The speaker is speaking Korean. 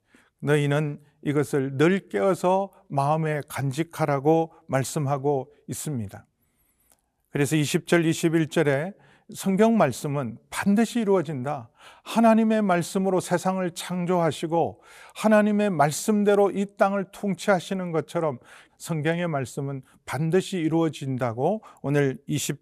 너희는 이것을 늘 깨어서 마음에 간직하라고 말씀하고 있습니다. 그래서 20절, 21절에 성경 말씀은 반드시 이루어진다. 하나님의 말씀으로 세상을 창조하시고 하나님의 말씀대로 이 땅을 통치하시는 것처럼. 성경의 말씀은 반드시 이루어진다고 오늘